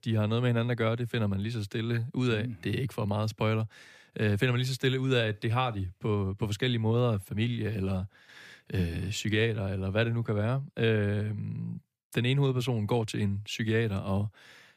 de har noget med hinanden at gøre, det finder man lige så stille ud af. Det er ikke for meget spoiler. Øh, finder man lige så stille ud af, at det har de på, på forskellige måder. Familie eller øh, psykiater, eller hvad det nu kan være. Øh, den ene hovedperson går til en psykiater og